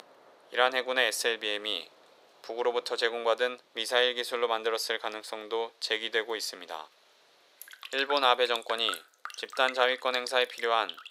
이란 해군의 SLBM이 북으로부터 제공받은 미사일 기술로 만들었을 가능성도 제기되고 있습니다. 일본 아베 정권이 집단 자위권 행사에 필요한